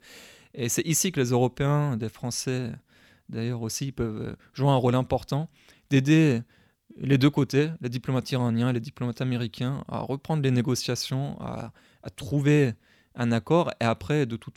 Et c'est ici que les Européens, des Français d'ailleurs aussi, peuvent jouer un rôle important d'aider les deux côtés, les diplomates iraniens et les diplomates américains, à reprendre les négociations, à, à trouver un accord. Et après, de